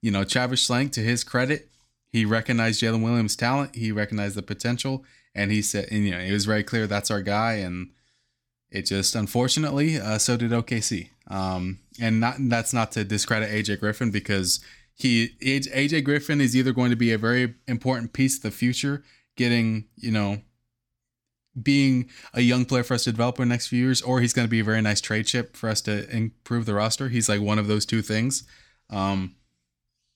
you know travis slank to his credit he recognized jalen williams talent he recognized the potential and he said and you know it was very clear that's our guy and it just unfortunately uh, so did okc um and not that's not to discredit aj griffin because he aj griffin is either going to be a very important piece of the future getting you know being a young player for us to develop in the next few years, or he's going to be a very nice trade ship for us to improve the roster, he's like one of those two things. Um,